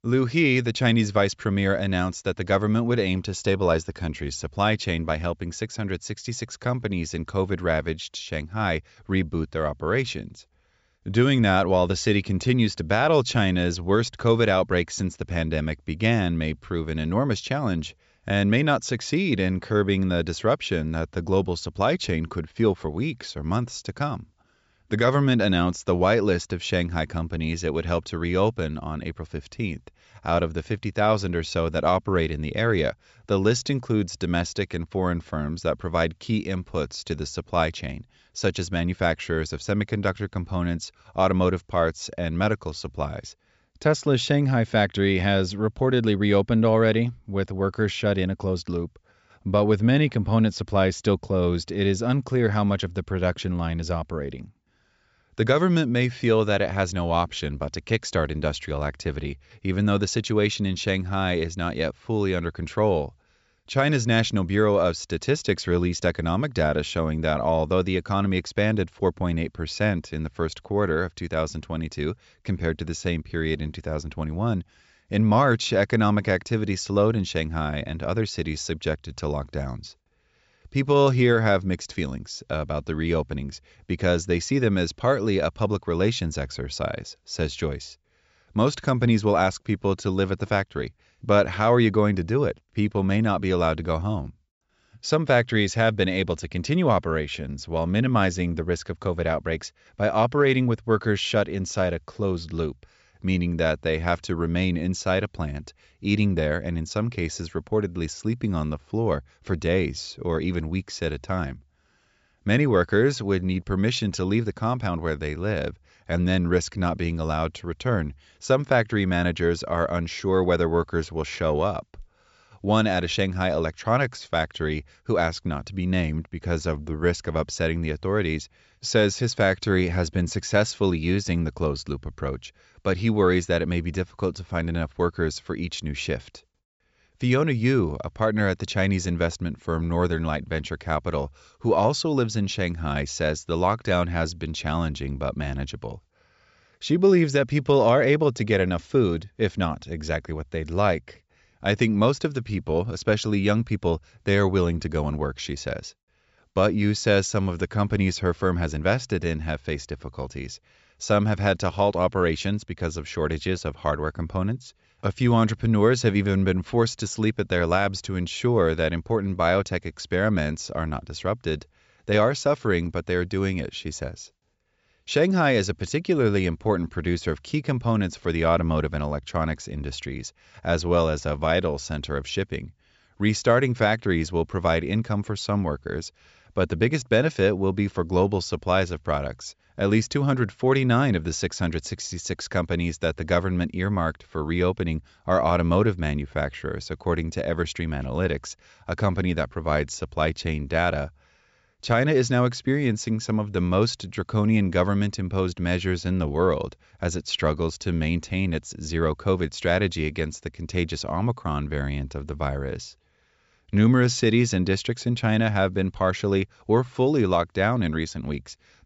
Liu He, the Chinese vice premier, announced that the government would aim to stabilize the country's supply chain by helping 666 companies in COVID ravaged Shanghai reboot their operations. Doing that while the city continues to battle China's worst COVID outbreak since the pandemic began may prove an enormous challenge and may not succeed in curbing the disruption that the global supply chain could feel for weeks or months to come. The government announced the white list of Shanghai companies it would help to reopen on April 15th. Out of the 50,000 or so that operate in the area, the list includes domestic and foreign firms that provide key inputs to the supply chain, such as manufacturers of semiconductor components, automotive parts, and medical supplies. Tesla's Shanghai factory has reportedly reopened already, with workers shut in a closed loop. But with many component supplies still closed, it is unclear how much of the production line is operating. The government may feel that it has no option but to kickstart industrial activity, even though the situation in Shanghai is not yet fully under control. China's National Bureau of Statistics released economic data showing that although the economy expanded 4.8% in the first quarter of 2022 compared to the same period in 2021, in March, economic activity slowed in Shanghai and other cities subjected to lockdowns. People here have mixed feelings about the reopenings because they see them as partly a public relations exercise, says Joyce. Most companies will ask people to live at the factory, but how are you going to do it? People may not be allowed to go home. Some factories have been able to continue operations while minimizing the risk of COVID outbreaks by operating with workers shut inside a closed loop. Meaning that they have to remain inside a plant, eating there, and in some cases reportedly sleeping on the floor for days or even weeks at a time. Many workers would need permission to leave the compound where they live and then risk not being allowed to return. Some factory managers are unsure whether workers will show up. One at a Shanghai electronics factory who asked not to be named because of the risk of upsetting the authorities says his factory has been successfully using the closed loop approach, but he worries that it may be difficult to find enough workers for each new shift. Fiona Yu, a partner at the Chinese investment firm Northern Light Venture Capital, who also lives in Shanghai, says the lockdown has been challenging but manageable. She believes that people are able to get enough food, if not exactly what they'd like. I think most of the people especially young people they are willing to go and work she says but you says some of the companies her firm has invested in have faced difficulties some have had to halt operations because of shortages of hardware components a few entrepreneurs have even been forced to sleep at their labs to ensure that important biotech experiments are not disrupted they are suffering but they are doing it she says Shanghai is a particularly important producer of key components for the automotive and electronics industries, as well as a vital center of shipping. Restarting factories will provide income for some workers, but the biggest benefit will be for global supplies of products. At least 249 of the 666 companies that the government earmarked for reopening are automotive manufacturers, according to Everstream Analytics, a company that provides supply chain data. China is now experiencing some of the most draconian government imposed measures in the world as it struggles to maintain its zero COVID strategy against the contagious Omicron variant of the virus. Numerous cities and districts in China have been partially or fully locked down in recent weeks,